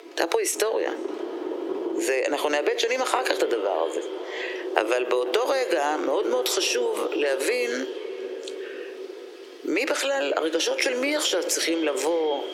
פה היסטוריה. זה, אנחנו נאבד שנים אחר כך את הדבר הזה. אבל באותו רגע מאוד מאוד חשוב להבין מי בכלל הרגשות של מי עכשיו צריכים לבוא